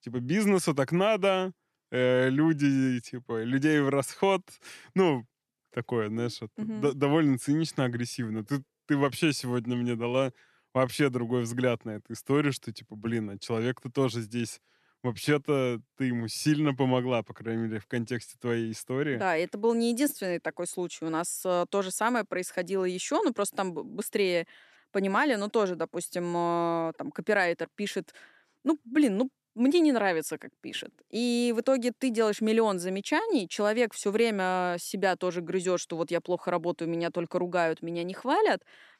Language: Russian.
типа бизнесу так надо, э, люди типа людей в расход, ну такое, знаешь, вот, mm-hmm. д- довольно цинично агрессивно. Ты ты вообще сегодня мне дала. Вообще другой взгляд на эту историю, что типа, блин, а человек ты тоже здесь, вообще-то ты ему сильно помогла, по крайней мере, в контексте твоей истории. Да, это был не единственный такой случай. У нас то же самое происходило еще, но просто там быстрее понимали, но тоже, допустим, там копирайтер пишет, ну, блин, ну, мне не нравится, как пишет. И в итоге ты делаешь миллион замечаний, человек все время себя тоже грызет, что вот я плохо работаю, меня только ругают, меня не хвалят.